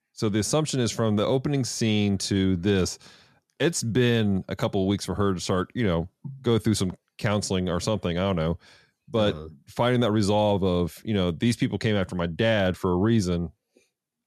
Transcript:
So the assumption is from the opening scene to this, it's been a couple of weeks for her to start, you know, go through some counseling or something. I don't know. But uh, finding that resolve of, you know, these people came after my dad for a reason.